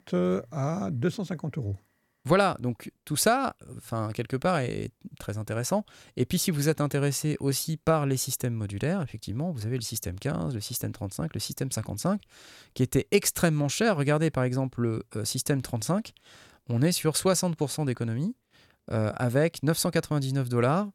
euros. Voilà, donc tout ça, enfin, quelque part est très intéressant. Et puis, si vous êtes intéressé aussi par les systèmes modulaires, effectivement, vous avez le système 15, le système 35, le système 55, qui était extrêmement cher. Regardez, par exemple, le système 35. On est sur 60% d'économie euh, avec 999 dollars